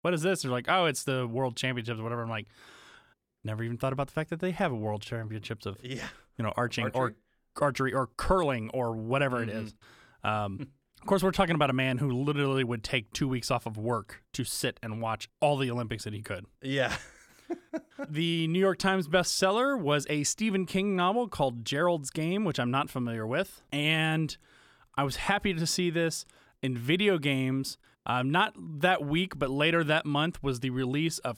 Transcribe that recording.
what is this? They're like, oh, it's the world championships or whatever. I'm like, never even thought about the fact that they have a world championships of, yeah. you know, arching archery. or archery or curling or whatever mm-hmm. it is. Um, of course we're talking about a man who literally would take two weeks off of work to sit and watch all the olympics that he could yeah the new york times bestseller was a stephen king novel called gerald's game which i'm not familiar with and i was happy to see this in video games um, not that week but later that month was the release of